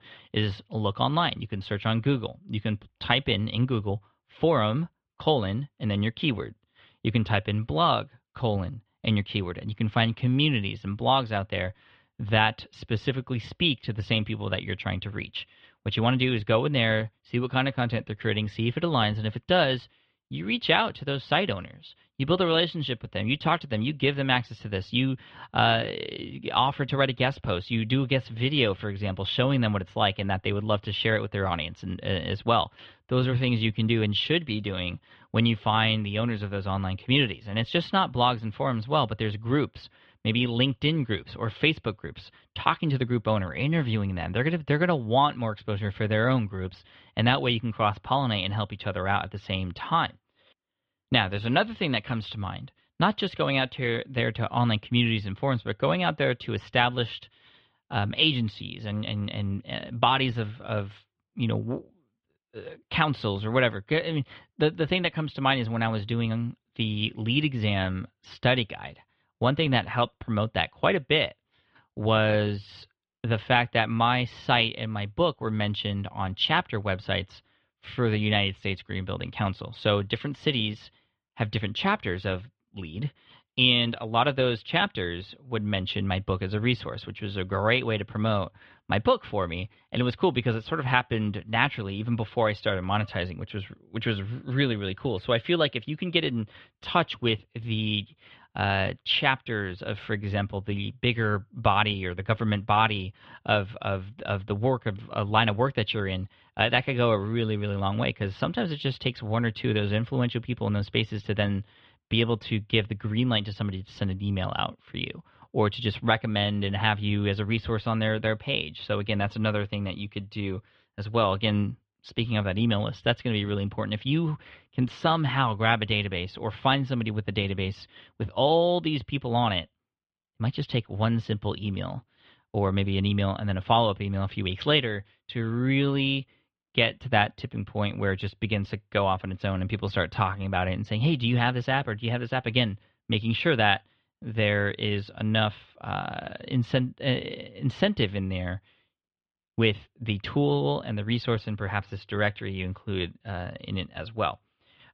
is look online. You can search on Google. You can type in in Google. Forum, colon, and then your keyword. You can type in blog, colon, and your keyword, and you can find communities and blogs out there that specifically speak to the same people that you're trying to reach. What you want to do is go in there, see what kind of content they're creating, see if it aligns, and if it does, you reach out to those site owners you build a relationship with them you talk to them you give them access to this you uh, offer to write a guest post you do a guest video for example showing them what it's like and that they would love to share it with their audience and uh, as well those are things you can do and should be doing when you find the owners of those online communities and it's just not blogs and forums as well but there's groups maybe linkedin groups or facebook groups talking to the group owner interviewing them they're going to they're gonna want more exposure for their own groups and that way you can cross-pollinate and help each other out at the same time now there's another thing that comes to mind not just going out to, there to online communities and forums but going out there to established um, agencies and, and, and uh, bodies of, of you know uh, councils or whatever i mean the, the thing that comes to mind is when i was doing the lead exam study guide one thing that helped promote that quite a bit was the fact that my site and my book were mentioned on chapter websites for the United States Green Building Council. So different cities have different chapters of LEED. And a lot of those chapters would mention my book as a resource, which was a great way to promote my book for me. And it was cool because it sort of happened naturally, even before I started monetizing, which was which was really really cool. So I feel like if you can get in touch with the uh, chapters of, for example, the bigger body or the government body of of of the work of a line of work that you're in, uh, that could go a really really long way. Because sometimes it just takes one or two of those influential people in those spaces to then be able to give the green light to somebody to send an email out for you or to just recommend and have you as a resource on their their page. So again, that's another thing that you could do as well. Again, speaking of that email list, that's going to be really important. If you can somehow grab a database or find somebody with a database with all these people on it, it might just take one simple email or maybe an email and then a follow-up email a few weeks later to really Get to that tipping point where it just begins to go off on its own and people start talking about it and saying, Hey, do you have this app or do you have this app? Again, making sure that there is enough uh, incent- uh, incentive in there with the tool and the resource and perhaps this directory you include uh, in it as well.